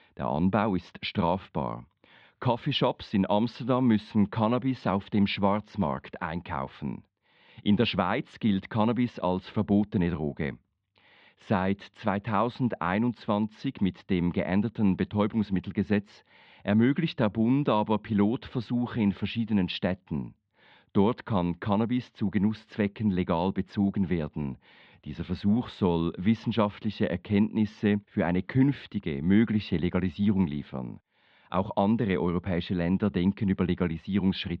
Der Anbau ist strafbar. Coffeeshops in Amsterdam müssen Cannabis auf dem Schwarzmarkt einkaufen. In der Schweiz gilt Cannabis als verbotene Droge. Seit 2021 mit dem geänderten Betäubungsmittelgesetz ermöglicht der Bund aber Pilotversuche in verschiedenen Städten. Dort kann Cannabis zu Genusszwecken legal bezogen werden. Dieser Versuch soll wissenschaftliche Erkenntnisse für eine künftige mögliche Legalisierung liefern. Auch andere europäische Länder denken über